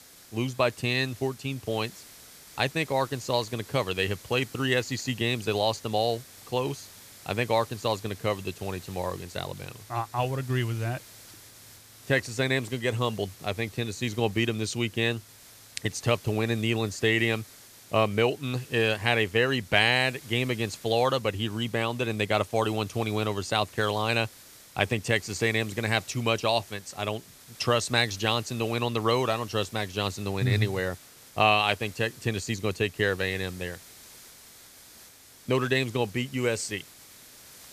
lose by 10-14 points i think arkansas is going to cover they have played three sec games they lost them all close I think Arkansas is going to cover the 20 tomorrow against Alabama. Uh, I would agree with that. Texas A&M is going to get humbled. I think Tennessee is going to beat them this weekend. It's tough to win in Neyland Stadium. Uh, Milton uh, had a very bad game against Florida, but he rebounded, and they got a 41-20 win over South Carolina. I think Texas A&M is going to have too much offense. I don't trust Max Johnson to win on the road. I don't trust Max Johnson to win anywhere. Uh, I think te- Tennessee is going to take care of a there. Notre Dame is going to beat USC.